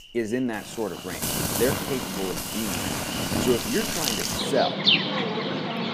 is in that sort of range. They're capable of being that. So if you're trying to sell